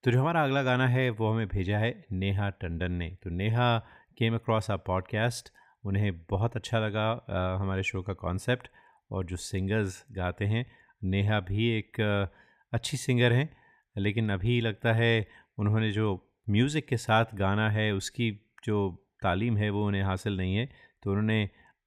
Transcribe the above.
तो जो हमारा अगला गाना है वो हमें भेजा है नेहा टंडन ने तो नेहा केम अक्रॉस आ पॉडकास्ट उन्हें बहुत अच्छा लगा आ, हमारे शो का कॉन्सेप्ट और जो सिंगर्स गाते हैं नेहा भी एक अच्छी सिंगर हैं लेकिन अभी लगता है उन्होंने जो म्यूज़िक के साथ गाना है उसकी जो तालीम है वो उन्हें हासिल नहीं है तो उन्होंने